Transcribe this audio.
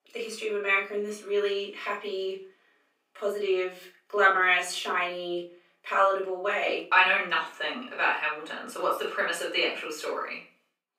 the history of america in this really happy positive Glamorous, shiny, palatable way. I know nothing about Hamilton, so what's the premise of the actual story?